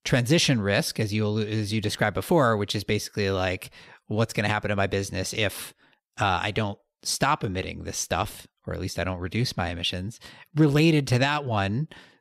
transition risk, as you allu- as you described before, which is basically like what's going to happen to my business if uh, I don't stop emitting this stuff, or at least I don't reduce my emissions. Related to that one,